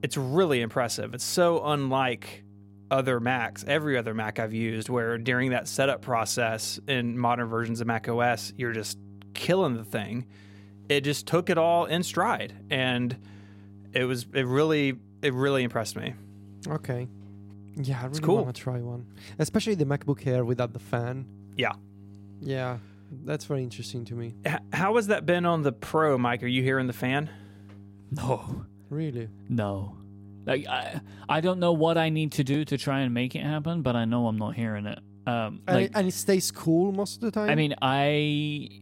it's really impressive. It's so unlike other Macs, every other Mac I've used, where during that setup process in modern versions of Mac OS, you're just killing the thing. It just took it all in stride and it was, it really, it really impressed me. Okay. Yeah, I really cool. want to try one. Especially the MacBook Air without the fan. Yeah. Yeah. That's very interesting to me. How has that been on the Pro, Mike? Are you hearing the fan? No. Really? No. Like, I I don't know what I need to do to try and make it happen, but I know I'm not hearing it. Um, like, and, it, and it stays cool most of the time? I mean, I.